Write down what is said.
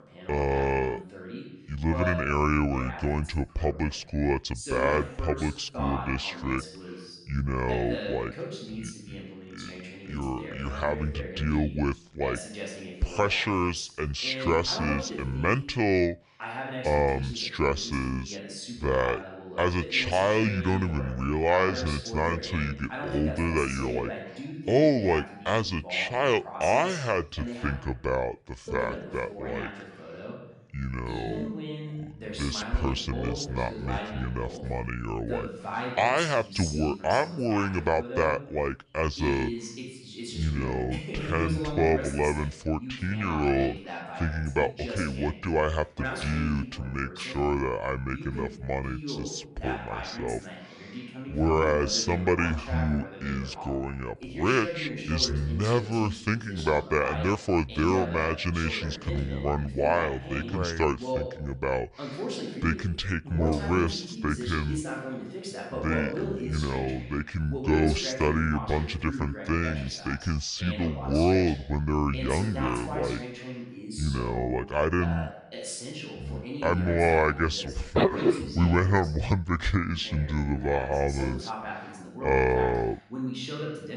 uh you live in an area where you're going to a public school that's a bad public school district, you know, like you, you're you're having to deal with like pressures and stresses and mental um, stresses that as a child you don't even realize and it's not until you get older that you're like oh like as a child i had to think about the fact that like you know this person is not making enough money or like i have to work i'm worrying about that like as a you know 10 12 11 14 year old thinking about okay what do i have to do to make sure that i make enough money to support myself whereas somebody who is growing up rich is never thinking about that and therefore their imaginations can run wild they can right. start thinking about they can take more risks they can they you know they can go study a bunch of different things they can see the world when they're younger like you know like I didn't I mean well I guess we went on one vacation to the Bahamas uh